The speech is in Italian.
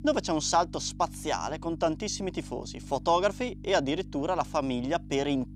dove c'è un salto spaziale con tantissimi tifosi, fotografi e addirittura la famiglia per